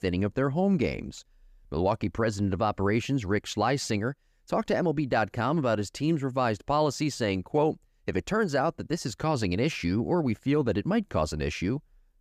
inning of their home games. Milwaukee President of Operations Rick Schlesinger, talked to MLB.com about his team's revised policy saying, quote, "If it turns out that this is causing an issue or we feel that it might cause an issue,